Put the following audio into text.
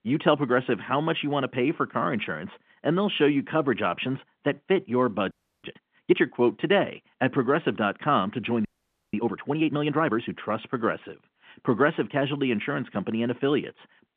You tell Progressive how much you want to pay for car insurance, and they'll show you coverage options that fit your budget. Get your quote today at progressive.com to join the over 28 million drivers who trust Progressive. Progressive Casualty Insurance Company and Affiliates.